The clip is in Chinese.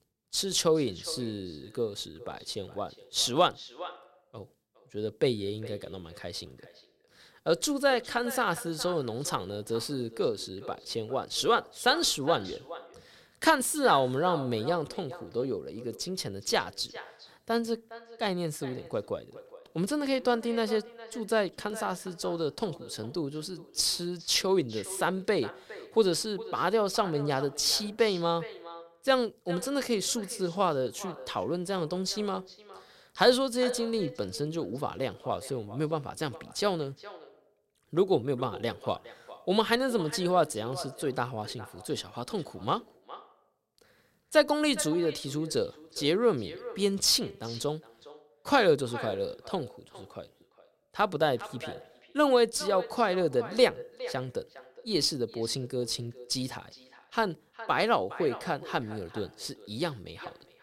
；吃蚯蚓是个十百千万十万哦，我觉得贝爷应该感到蛮开心的。而住在堪萨斯州的农场呢，则是个十百千万十万三十万元。看似啊，我们让每样痛苦都有了一个金钱的价值，但这概念似乎有点怪怪的。我们真的可以断定那些？住在堪萨斯州的痛苦程度，就是吃蚯蚓的三倍，或者是拔掉上门牙的七倍吗？这样我们真的可以数字化的去讨论这样的东西吗？还是说这些经历本身就无法量化，所以我们没有办法这样比较呢？如果没有办法量化，我们还能怎么计划怎样是最大化幸福、最小化痛苦吗？在功利主义的提出者杰瑞米边庆当中，快乐就是快乐，痛苦就是快乐。他不带批评，认为只要快乐的量相等，夜市的伯清歌清机台和百老汇看汉密尔顿是一样美好的